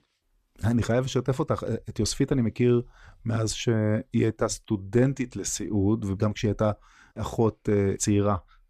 אני חייב לשתף אותך, את יוספית אני מכיר מאז שהיא הייתה סטודנטית לסיעוד, וגם כשהיא הייתה אחות צעירה